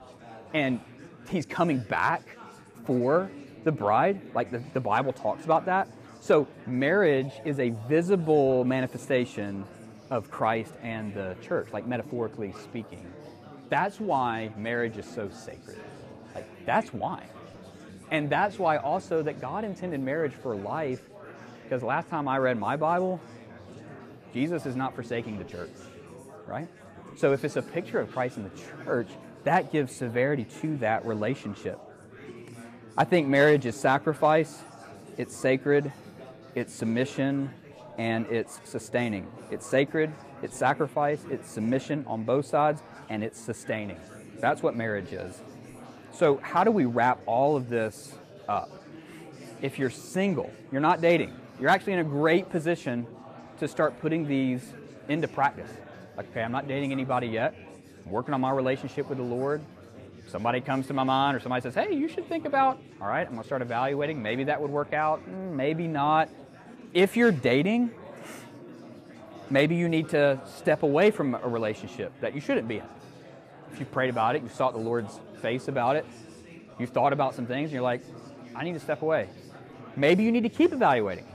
and He's coming back for the bride. Like the, the Bible talks about that. So, marriage is a visible manifestation of Christ and the church, like metaphorically speaking. That's why marriage is so sacred. Like, that's why. And that's why also that God intended marriage for life, because the last time I read my Bible, Jesus is not forsaking the church, right? So, if it's a picture of Christ in the church, that gives severity to that relationship. I think marriage is sacrifice, it's sacred, it's submission, and it's sustaining. It's sacred, it's sacrifice, it's submission on both sides, and it's sustaining. That's what marriage is. So, how do we wrap all of this up? If you're single, you're not dating, you're actually in a great position to start putting these into practice. Like, okay, I'm not dating anybody yet. Working on my relationship with the Lord, somebody comes to my mind or somebody says, Hey, you should think about, all right, I'm gonna start evaluating. Maybe that would work out, maybe not. If you're dating, maybe you need to step away from a relationship that you shouldn't be in. If you've prayed about it, you've sought the Lord's face about it, you've thought about some things, and you're like, I need to step away. Maybe you need to keep evaluating.